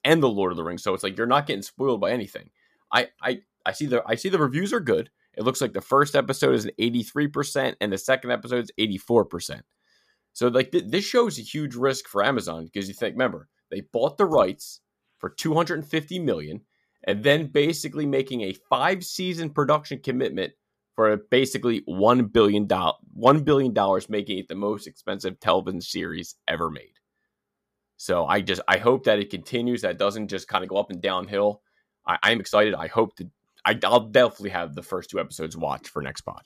and the lord of the rings so it's like you're not getting spoiled by anything I, I i see the i see the reviews are good it looks like the first episode is an 83% and the second episode is 84% so like th- this shows a huge risk for amazon because you think remember they bought the rights for 250 million and then basically making a five season production commitment for basically one billion dollars $1 billion making it the most expensive telvin series ever made so i just i hope that it continues that it doesn't just kind of go up and downhill i i am excited i hope to, I, i'll definitely have the first two episodes watched for next spot.